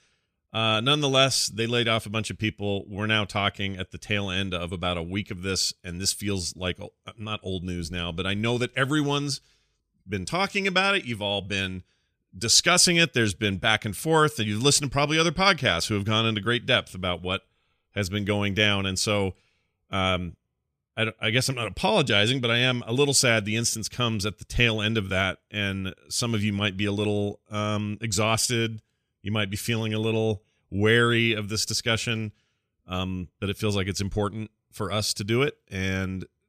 uh, nonetheless they laid off a bunch of people we're now talking at the tail end of about a week of this and this feels like uh, not old news now but i know that everyone's been talking about it. You've all been discussing it. There's been back and forth, and you've listened to probably other podcasts who have gone into great depth about what has been going down. And so, um, I, I guess I'm not apologizing, but I am a little sad the instance comes at the tail end of that. And some of you might be a little um, exhausted. You might be feeling a little wary of this discussion, um, but it feels like it's important for us to do it. And